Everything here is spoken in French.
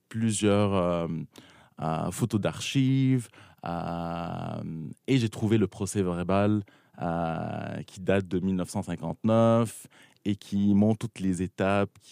plusieurs euh, euh, photos d'archives euh, et j'ai trouvé le procès-verbal euh, qui date de 1959. Et qui montrent toutes les étapes